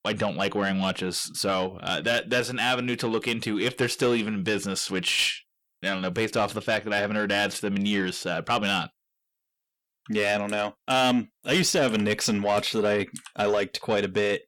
I don't like wearing watches, so uh, that that's an avenue to look into if they're still even in business. Which I don't know, based off the fact that I haven't heard ads to them in years, uh, probably not. Yeah, I don't know. Um, I used to have a Nixon watch that I, I liked quite a bit,